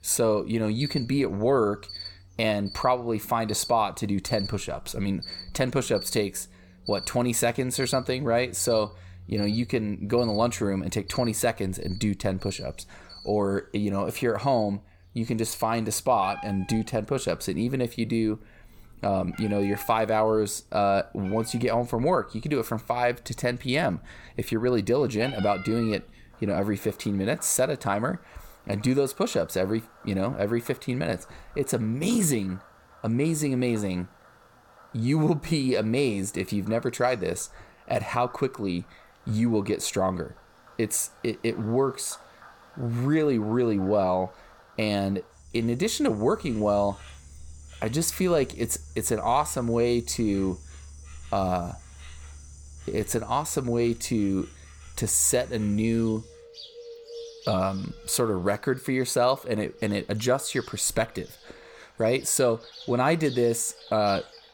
So, you know, you can be at work and probably find a spot to do 10 push ups. I mean, 10 push ups takes what 20 seconds or something, right? So, you know, you can go in the lunchroom and take 20 seconds and do 10 push ups. Or, you know, if you're at home, you can just find a spot and do 10 push ups. And even if you do um, you know your five hours uh, once you get home from work you can do it from five to ten p.m if you're really diligent about doing it you know every 15 minutes set a timer and do those push-ups every you know every 15 minutes it's amazing amazing amazing you will be amazed if you've never tried this at how quickly you will get stronger it's it, it works really really well and in addition to working well I just feel like it's it's an awesome way to, uh, it's an awesome way to to set a new um, sort of record for yourself, and it and it adjusts your perspective, right? So when I did this,